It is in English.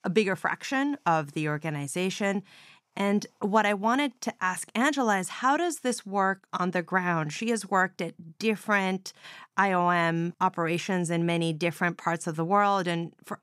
a bigger fraction of the organization. And what I wanted to ask Angela is how does this work on the ground? She has worked at different IOM operations in many different parts of the world. And for